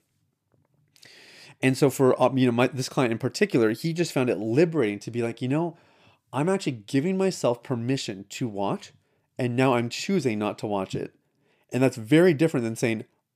And so for you know my, this client in particular, he just found it liberating to be like, you know I'm actually giving myself permission to watch and now I'm choosing not to watch it And that's very different than saying